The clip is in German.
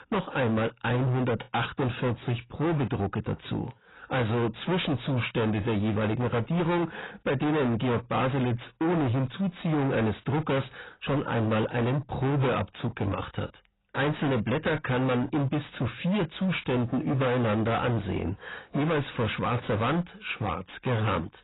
noch einmal 148 Probedrucke dazu, also Zwischenzustände der jeweiligen Radierung, bei denen Georg Baselitz ohne Hinzuziehung eines Druckers schon einmal einen Probeabzug gemacht hat. Einzelne Blätter kann man in bis zu vier Zuständen übereinander ansehen, jeweils vor schwarzer Wand, schwarz gerahmt.